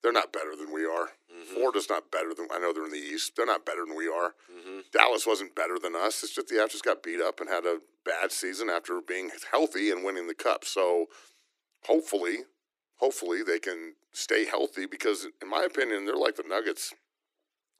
not better than we are. Mm-hmm. Ford is not better than, I know they're in the East. They're not better than we are. Mm-hmm. Dallas wasn't better than us. It's just the actors got beat up and had a bad season after being healthy and winning the cup. So hopefully, hopefully they can stay healthy because, in my opinion, they're like the Nuggets.